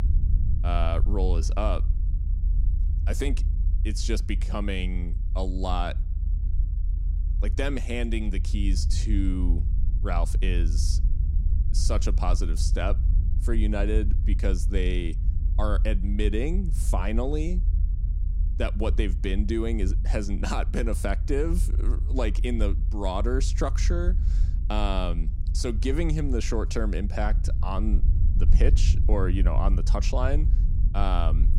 uh, role is up, I think it's just becoming a lot like them handing the keys to Ralph is such a positive step for United because they are admitting finally that what they've been doing is has not been effective like in the broader structure um, so giving him the short term impact on the pitch or you know on the touchline um